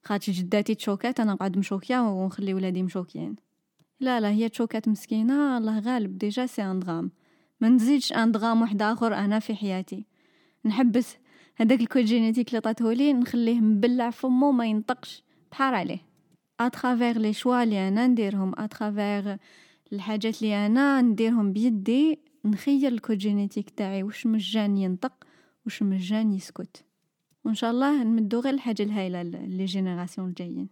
خاطر جداتي تشوكات انا نقعد مشوكيا ونخلي ولادي مشوكين لا لا هي تشوكات مسكينه آه الله غالب ديجا سي ان ما نزيدش اخر انا في حياتي نحبس هداك الكود جينيتيك اللي طاته لي نخليه مبلع فمو ما ينطقش بحال عليه ا لي شوا انا نديرهم أتخافيغ الحاجات اللي انا نديرهم بيدي نخير الكود جينيتيك تاعي واش مجان ينطق واش مجان يسكت وان شاء الله نمدو غير الحاجه الهايله لي جينيراسيون الجايين